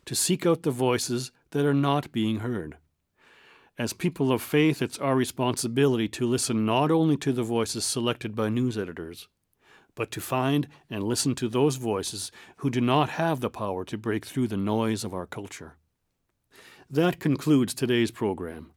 to seek out the voices that are not being heard. As people of faith, it's our responsibility to listen not only to the voices selected by news editors, but to find and listen to those voices who do not have the power to break through the noise of our culture. That concludes today's program.